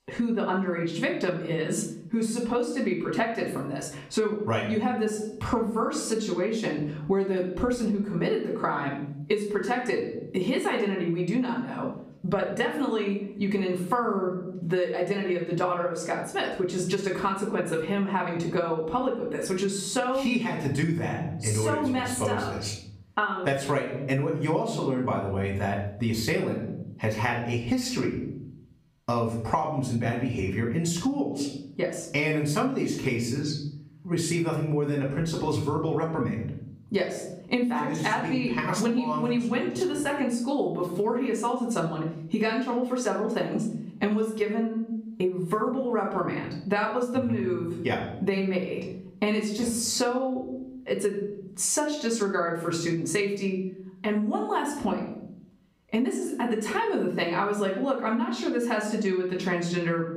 who the underage victim is who's supposed to be protected from this. So right. you have this perverse situation where the person who committed the crime is protected. His identity, we do not know, but definitely you can infer the identity of the daughter of Scott Smith, which is just a consequence of him having to go public with this, which is so He had to do that in so order to expose up. this. Um, That's right. And what you also learn, by the way that the assailant has had a history of problems and bad behavior in schools. Yes. And in some of these cases, received nothing more than a principal's verbal reprimand. Yes. In fact so at the, when he, when he went to, to the school. second school before he assaulted someone, he got in trouble for several things and was given a verbal reprimand that was the mm-hmm. move yeah. they made and it's just yeah. so it's a such disregard for student safety and one last point and this is at the time of the thing i was like look i'm not sure this has to do with the transgender